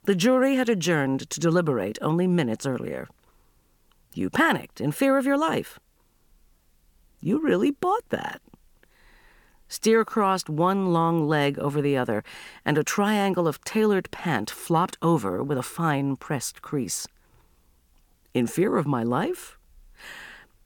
The jury had adjourned to deliberate only minutes earlier. You panicked in fear of your life. You really bought that. Steer crossed one long leg over the other, and a triangle of tailored pant flopped over with a fine pressed crease. In fear of my life?